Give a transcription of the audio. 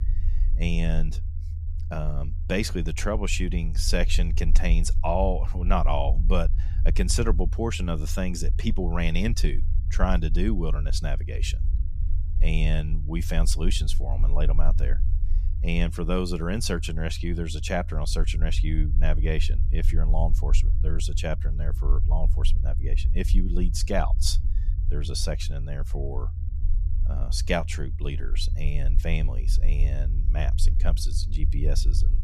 and um basically the troubleshooting section contains all well, not all but a considerable portion of the things that people ran into trying to do wilderness navigation and we found solutions for them and laid them out there and for those that are in search and rescue there's a chapter on search and rescue navigation if you're in law enforcement there's a chapter in there for law enforcement navigation if you lead scouts there's a section in there for uh, scout troop leaders and families and maps and compasses and GPSs and